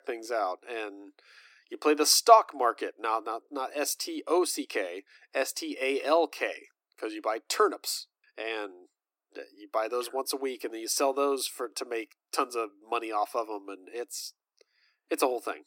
things out and you play the stock market not not not S T O C K S T A L K because you buy turnips and you buy those once a week and then you sell those for to make tons of money off of them and it's it's a whole thing